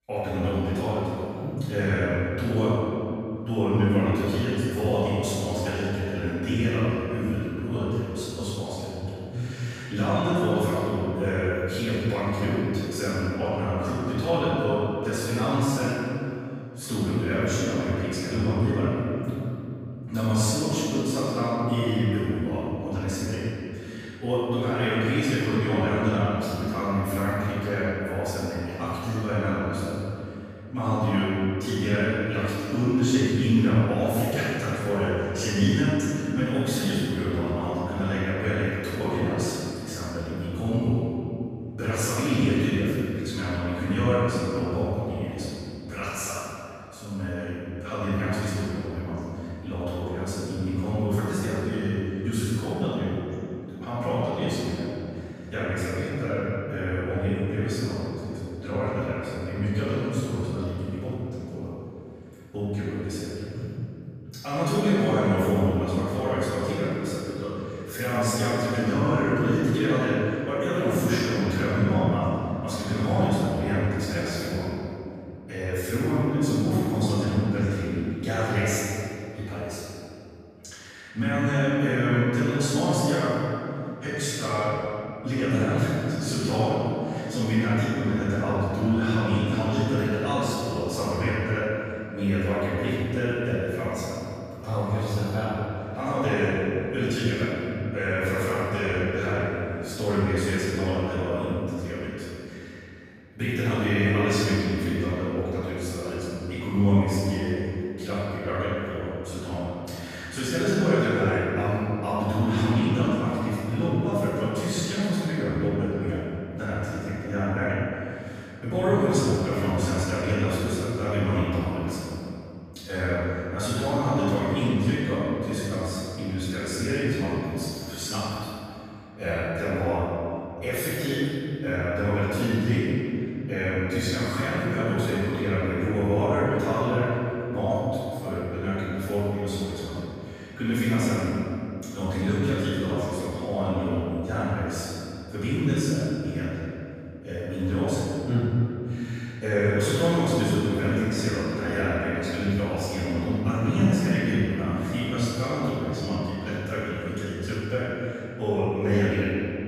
1880-talet, mm-hmm. då, då nuvarande Turkiet var det Osmanska riket, eller en del av det huvudområdet i det Osmanska riket. Mm. Landet var de facto helt bankrutt sedan 1870-talet och dess finanser stod under översyn av europeiska långivare. Det mm. var svårt skuldsatt land i behov av modernisering. Och de här europeiska kolonialländerna, Storbritannien, Frankrike var sedan länge aktiva i Mellanöstern. Man hade ju tidigare lagt under sig det inre av Afrika tack vare kininet. Men också just på grund av att man hade kunnat lägga, börja lägga tågräls till exempel in i Kongo. Brazzaville heter ju det, för att liksom en av de ingenjörerna som låg bakom det är ju liksom Bratsa. Som hade en hemsk historia om hur man la tågrälsen in i Kongo. Faktiskt är det att Josef Conrad, han pratade just med järnvägsarbetare om upplevelsen av att liksom dra den där rälsen. Det är mycket av de storiesna ligger i botten på boken Mörkrets Hjärta. Mm. Anatolien var en av de få områdena som var kvar att exploatera på det sättet. Och franska entreprenörer och politiker hade, var de första om att drömma om att man skulle kunna ha just en Orientexpress från från, som går från Konstantinopel till Garlest i Paris. Men eh, den Osmanska högsta ledaren, sultanen, som vid den här tidpunkten hette Abdul Hamid, han litade inte alls på samarbete med varken britter eller fransmän. Han ja, hade kanske sina skäl. Han hade väldigt tydliga skäl. Mm. Eh, framförallt det här står storyn med Suezkanalen, det var inte trevligt. Britterna hade ju alldeles för mycket inflytande och naturligtvis hade en ekonomisk klack i ögat på sultanen. Så istället så började den här Abdul Hamid att aktivt lobba för att det var tyskarna som skulle göra jobbet med den här tilltänkta järnvägen. Bara de höll sig borta från den känsliga medelhavskusten, där vill man inte ha en räls. Sultanen hade tagit intryck av Tysklands industrialisering som hade gått snabbt. Den var effektiv, den var väldigt tydlig. Ehm, Tyskland själv behövde också importera mer råvaror, metaller, mat för den ökade befolkningen. och så liksom att Det kunde finnas nånting lukrativt av att liksom ha en lång järnvägsförbindelse med eh, mindre Asien. Mm. Ehm, Sultanen var också dessutom väldigt intresserad av att den här järnvägen skulle dras genom de armeniska regionerna i östra Anatolien. Så man typ lättare kunde skicka dit trupper och meja ner